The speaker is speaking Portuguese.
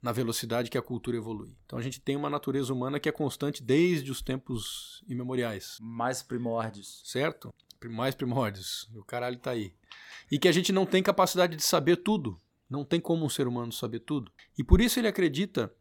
na velocidade que a cultura evolui. Então a gente tem uma natureza humana que é constante desde os tempos imemoriais. Mais primórdios. Certo? Mais primórdios. O caralho está aí. E que a gente não tem capacidade de saber tudo. Não tem como um ser humano saber tudo. E por isso ele acredita